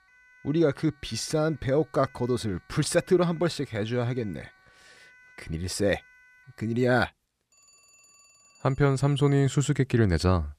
우리가 그 비싼 배옷과 겉옷을 풀세트로 한 번씩 해줘야 하겠네. 그 일일세. 그 일이야. 한편 삼손이 수수께끼를 내자,